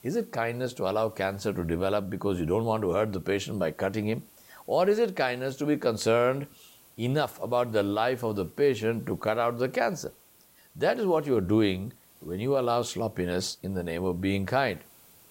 is it kindness to allow cancer to develop because you don't want to hurt the patient by cutting him? Or is it kindness to be concerned enough about the life of the patient to cut out the cancer? That is what you are doing. When you allow sloppiness in the name of being kind,